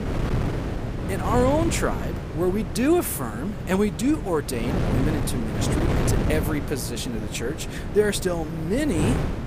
in our own tribe, where we do affirm and we do ordain women into ministry, into every position of the church, there are still many